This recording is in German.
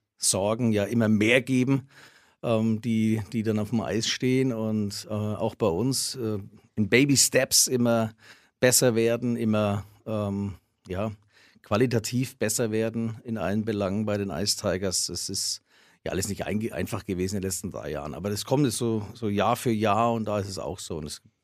Sorgen ja immer mehr geben, ähm, die, die dann auf dem Eis stehen. Und äh, auch bei uns äh, in Baby-Steps immer besser werden, immer, ähm, ja... Qualitativ besser werden in allen Belangen bei den Eistigers. Das ist ja alles nicht einge- einfach gewesen in den letzten drei Jahren. Aber das kommt so, so Jahr für Jahr und da ist es auch so. Und das